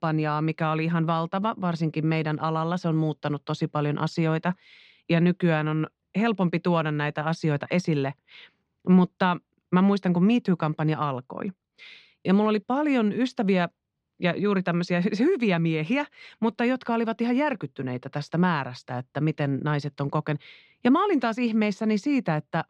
mikä oli ihan valtava, varsinkin meidän alalla. Se on muuttanut tosi paljon asioita ja nykyään on helpompi tuoda näitä asioita esille, mutta mä muistan kun MeToo-kampanja alkoi ja mulla oli paljon ystäviä, ja juuri tämmöisiä hyviä miehiä, mutta jotka olivat ihan järkyttyneitä tästä määrästä, että miten naiset on kokenut. Ja mä olin taas ihmeissäni siitä, että